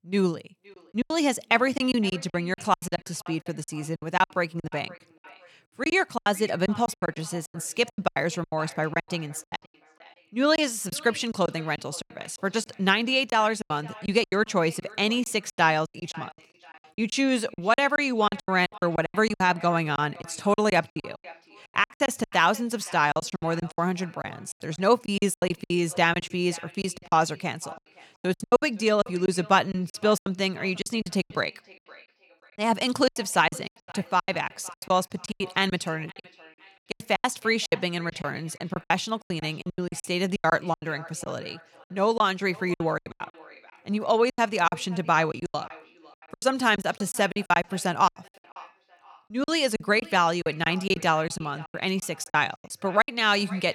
newly. Newly has everything you need to bring your closet up to speed for the season without breaking the bank. Free your closet of impulse purchases and skip the buyer's remorse by renting instead. Newly is a subscription clothing rental service. For just $98 a month, you get your choice of any six styles each month. You choose whatever you want to rent for whatever you have going on, it's totally up to you. Access to thousands of styles from more than 400 brands. There's no fees, late fees, damage fees, or fees to pause or cancel. So it's no big deal if you lose a button, spill something, or you just need to take a break. They have inclusive sizing, up to 5X, as well as petite and maternity. Get fast free shipping and returns and professional cleaning in newly state of the art laundering facility. No laundry for you to worry about. And you always have the option to buy what you love for sometimes up to 75% off. Newly is a great value at $98 a month for any six styles, but right now you can get